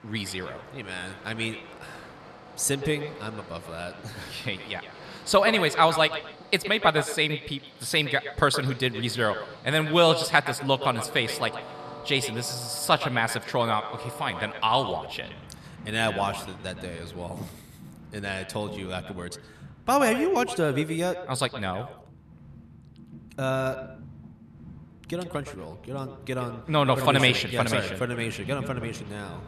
rezero. Hey man, I mean, simping. I'm above that. Okay, yeah. So, anyways, I was like, it's made by the same pe the same g- person who did rezero, and then Will just had this look on his face, like, Jason, this is such a massive trolling out okay, fine, then I'll watch it. And I watched it that day as well. And then I told you afterwards, by the way, have you watched uh, Vivi yet? I was like, no. Uh, Get on Crunchyroll. Get on. Get on. No, no, Funimation. Funimation. Yeah, Funimation. Funimation. Get on Funimation now.